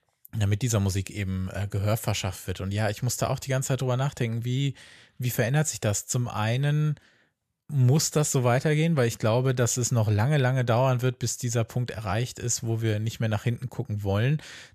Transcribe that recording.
damit dieser Musik eben äh, Gehör verschafft wird. Und ja, ich musste auch die ganze Zeit drüber nachdenken, wie wie verändert sich das? Zum einen muss das so weitergehen, weil ich glaube, dass es noch lange, lange dauern wird, bis dieser Punkt erreicht ist, wo wir nicht mehr nach hinten gucken wollen?